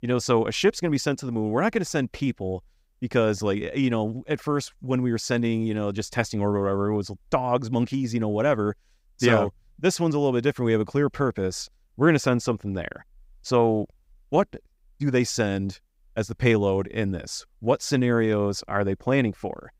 know, so a ship's going to be sent to the moon. We're not going to send people because like you know, at first when we were sending, you know, just testing or whatever, it was dogs, monkeys, you know, whatever. Yeah. So this one's a little bit different. We have a clear purpose. We're going to send something there. So what do they send as the payload in this? What scenarios are they planning for?